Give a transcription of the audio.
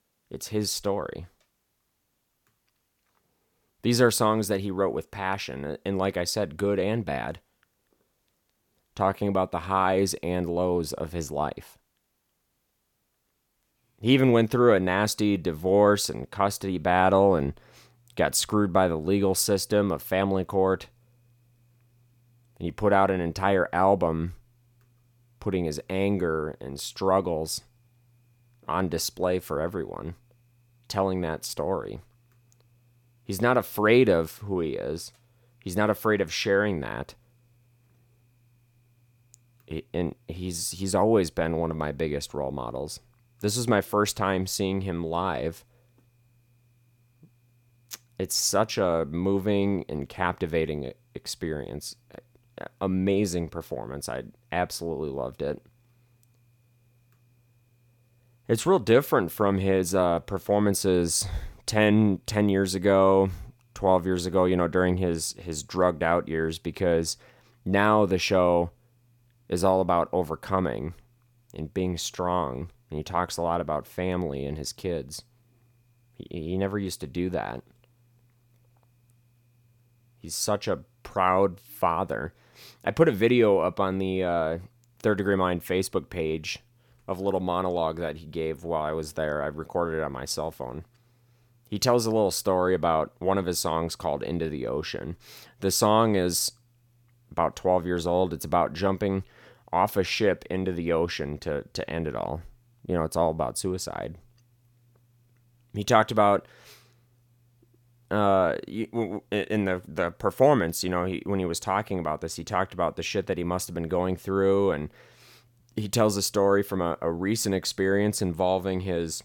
it's his story. These are songs that he wrote with passion and like I said good and bad talking about the highs and lows of his life. He even went through a nasty divorce and custody battle and got screwed by the legal system of family court and he put out an entire album putting his anger and struggles on display for everyone telling that story. He's not afraid of who he is. He's not afraid of sharing that. And he's he's always been one of my biggest role models. This is my first time seeing him live. It's such a moving and captivating experience. Amazing performance. I absolutely loved it. It's real different from his uh, performances. 10, 10 years ago, 12 years ago, you know, during his, his drugged out years, because now the show is all about overcoming and being strong. And he talks a lot about family and his kids. He, he never used to do that. He's such a proud father. I put a video up on the uh, Third Degree Mind Facebook page of a little monologue that he gave while I was there. I recorded it on my cell phone. He tells a little story about one of his songs called "Into the Ocean." The song is about twelve years old. It's about jumping off a ship into the ocean to, to end it all. You know, it's all about suicide. He talked about uh, in the the performance. You know, he, when he was talking about this, he talked about the shit that he must have been going through, and he tells a story from a, a recent experience involving his.